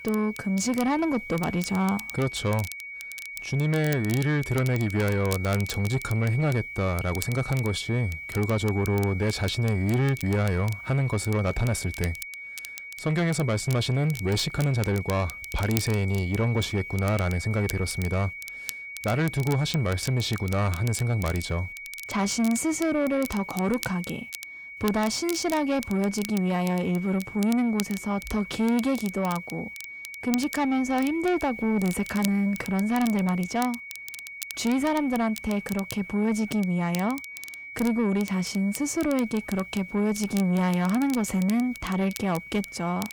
금식을 하는 것도 말이죠. 그렇죠. 주님의 의를 드러내기 위하여 난 정직함을 행하겠다라고 생각한 것이 결과적으로 내 자신의 의를 위하여 하는 것으로 나타났을 때 성경에서 말씀하시는 외식하는 자들과 바리새인이 이런 것이겠구나 라는 생각이 들었습니다. 나를 두고 하신 말씀이시구나 하는 생각 말이죠. 자신 스스로를 더 거룩하게 보다 신실하게 보여지기 위하여 일부러 보이는 곳에서 더 길게 기도하고 금식하면서 힘들다고 내색하는 그런 사람들 말이죠. 주위 사람들한테 그렇게 보여지기 위하여 그리고 우리 자신 스스로에게 그렇게 보여지기 위하여 하는 것에는 다를 게 없겠죠.